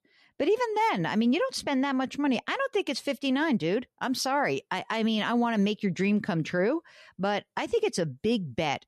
But even then, I mean, you don't spend that much money. I don't think it's fifty nine, dude. I'm sorry. I, I mean, I want to make your dream come true, but I think it's a big bet